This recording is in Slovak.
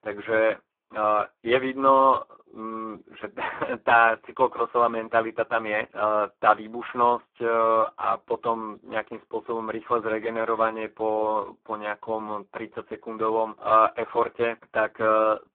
takže je vidno, že tá cyklokrosová mentalita tam je, tá výbušnosť a potom nejakým spôsobom rýchle zregenerovanie po, po nejakom 30 sekundovom eforte, tak